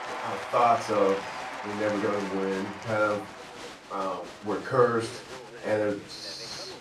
uh, thoughts of we're never going to win kind of um, were cursed and it's